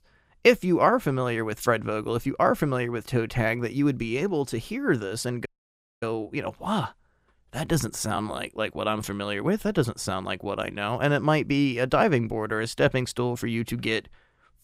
if you are familiar with Fred Vogel, if you are familiar with Toe Tag, that you would be able to hear this and go, you know, wow that doesn't sound like, like what i'm familiar with that doesn't sound like what i know and it might be a diving board or a stepping stool for you to get